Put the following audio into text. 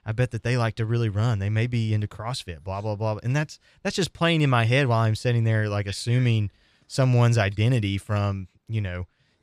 i bet that they like to really run they may be into crossfit blah blah blah and that's that's just playing in my head while i'm sitting there like assuming someone's identity from you know